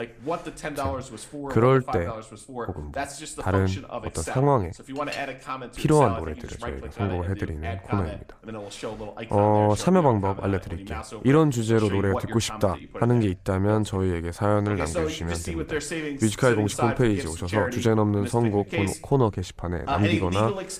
하여튼, 그럴 때 혹은 뭐, 다른 어떤 상황에 필요한 노래들을 저희가 선곡을 해드리는 코너입니다. 어, 참여 방법 알려드릴게요 이런 주제로 노래가 듣고 싶다 하는 게 있다면 저희에게 사연을 남겨주시면 됩니다 뮤지카이 공식 홈페이지에 오셔서 주제 넘는 선곡 코너, 코너 게시판에 남기거나